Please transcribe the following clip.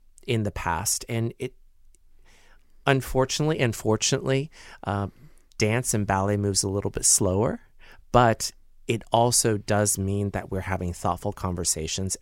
in the past, and it. Unfortunately, unfortunately, um, dance and ballet moves a little bit slower, but it also does mean that we're having thoughtful conversations